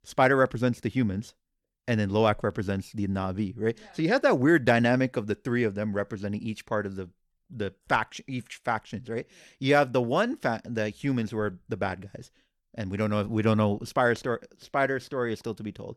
Spider represents the humans, and then Loak represents the Navi, right? Yeah. So you have that weird dynamic of the three of them representing each part of the the faction each factions, right? You have the one fa- the humans who are the bad guys. And we don't know if we don't know story. spider's story. spider story is still to be told.